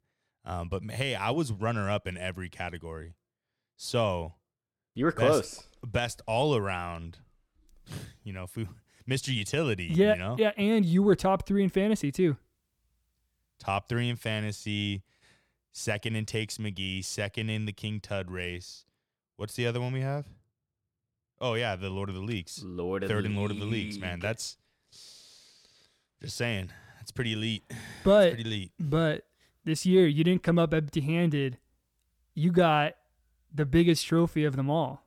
Um, but hey, I was runner up in every category. So you were best, close. Best all around, you know, if we, Mr. Utility. Yeah. You know? Yeah. And you were top three in fantasy, too. Top three in fantasy, second in takes McGee, second in the King Tud race. What's the other one we have? Oh yeah, the Lord of the Leagues, Lord of the third League. and Lord of the Leagues, man. That's just saying that's pretty elite. But pretty elite. but this year you didn't come up empty-handed. You got the biggest trophy of them all.